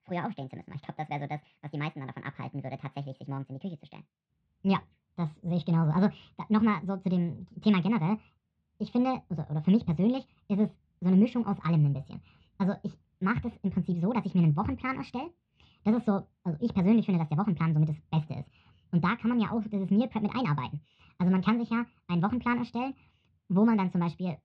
früher aufstehen zu müssen. Weil ich glaube, das wäre so das, was die meisten dann davon abhalten würde, tatsächlich sich morgens in die Küche zu stellen. Ja. Das sehe ich genauso. Also nochmal so zu dem Thema generell. Ich finde, also, oder für mich persönlich, ist es so eine Mischung aus allem ein bisschen. Also ich mache das im Prinzip so, dass ich mir einen Wochenplan erstelle. Das ist so, also ich persönlich finde, dass der Wochenplan somit das Beste ist. Und da kann man ja auch dieses Meal Prep mit einarbeiten. Also man kann sich ja einen Wochenplan erstellen wo man dann zum Beispiel